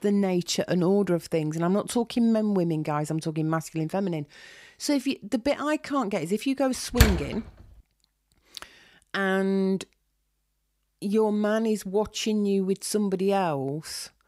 the nature and order of things and i'm not talking men women guys i'm talking masculine feminine so if you the bit i can't get is if you go swinging and your man is watching you with somebody else